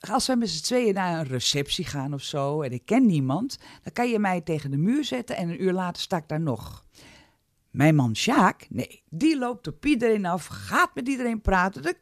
als we met z'n tweeën naar een receptie gaan of zo, en ik ken niemand, dan kan je mij tegen de muur zetten en een uur later sta ik daar nog. Mijn man Sjaak, nee, die loopt op iedereen af, gaat met iedereen praten, de